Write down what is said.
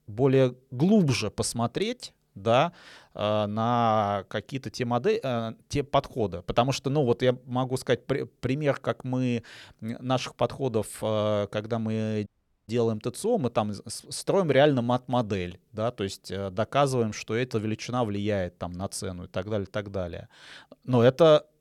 более глубже посмотреть... Да, на какие-то те, модели, те подходы. Потому что, ну, вот я могу сказать пример, как мы наших подходов, когда мы делаем ТЦО, мы там строим реально мат-модель, да, то есть доказываем, что эта величина влияет там на цену и так далее, и так далее. Но это,